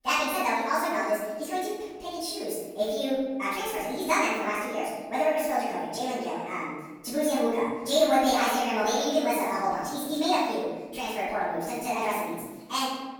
That being said, though, he also acknowledges he's going to p- pick and choose a few uh, transfers, and he's done that for the last two years. Whether it was Phil jakovic, Jalen Gill. Um, chibuzi and Wuka, Jaden Woodbay, Isaiah Graham, I mean, you can list a, a whole bunch. He's he's made a few transfer portal moves to to address some needs, and